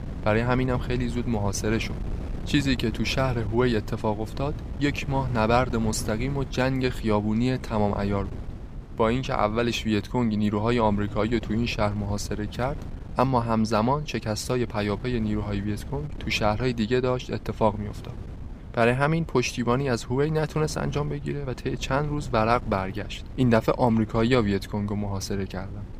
برای همین هم خیلی زود محاصره شد چیزی که تو شهر هوی اتفاق افتاد یک ماه نبرد مستقیم و جنگ خیابونی تمام ایار بود با اینکه اولش ویتکونگ نیروهای آمریکایی تو این شهر محاصره کرد اما همزمان شکستای پیاپی نیروهای ویتکونگ تو شهرهای دیگه داشت اتفاق میافتاد برای همین پشتیبانی از هوی نتونست انجام بگیره و طی چند روز ورق برگشت این دفعه آمریکایی یا ویتکنگ رو محاصره کردن